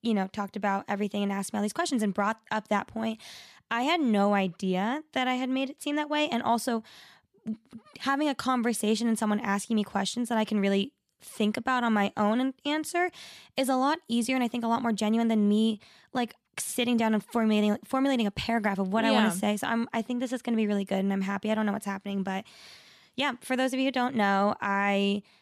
you know, talked about everything and asked me all these questions and brought up that point. I had no idea that I had made it seem that way. And also having a conversation and someone asking me questions that I can really think about on my own and answer is a lot easier and I think a lot more genuine than me like sitting down and formulating formulating a paragraph of what yeah. I want to say so I'm I think this is going to be really good and I'm happy I don't know what's happening but yeah for those of you who don't know I